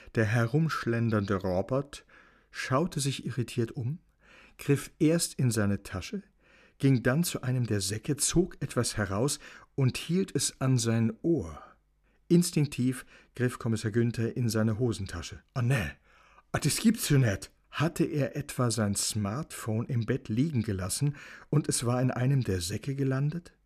der herumschlendernde Robert, schaute sich irritiert um, griff erst in seine Tasche, ging dann zu einem der Säcke, zog etwas heraus und hielt es an sein Ohr. Instinktiv griff Kommissar Günther in seine Hosentasche. Oh nee, oh das gibt's zu hatte er etwa sein Smartphone im Bett liegen gelassen und es war in einem der Säcke gelandet?